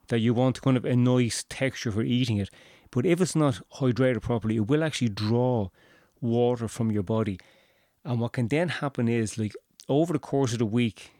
that you want kind of a nice texture for eating it. But if it's not hydrated properly, it will actually draw water from your body. And what can then happen is like over the course of the week,